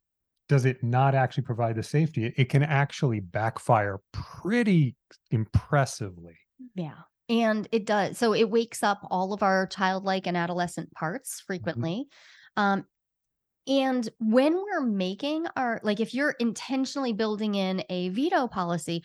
does it not actually provide the safety it can actually backfire pretty impressively yeah and it does so it wakes up all of our childlike and adolescent parts frequently mm-hmm. um and when we're making our like if you're intentionally building in a veto policy